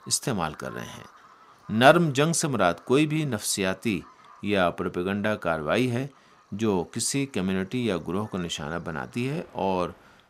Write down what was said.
استعمال کر رہے ہیں نرم جنگ سے مراد کوئی بھی نفسیاتی یا پروپیگنڈا کاروائی ہے جو کسی کمیونٹی یا گروہ کو نشانہ بناتی ہے اور